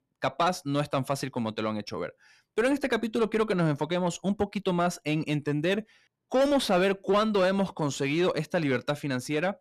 capaz no es tan fácil como te lo han hecho ver. Pero en este capítulo quiero que nos enfoquemos un poquito más en entender cómo saber cuándo hemos conseguido esta libertad financiera